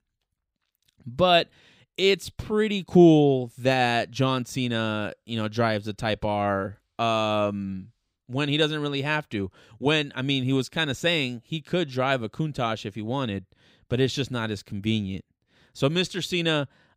But it's pretty cool that John Cena, you know, drives a Type R um, when he doesn't really have to. When I mean, he was kind of saying he could drive a Countach if he wanted, but it's just not as convenient. So, Mister Cena,